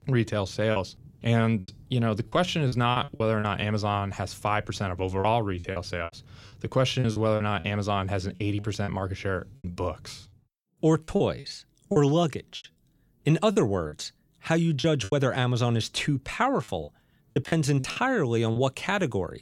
retail sales. And, you know, the question is not whether or not Amazon has 5% of overall retail sales. The question is whether or not Amazon has an 80% market share in books. Or toys. Or luggage. In other words, how you judge whether Amazon is too powerful depends entirely on what category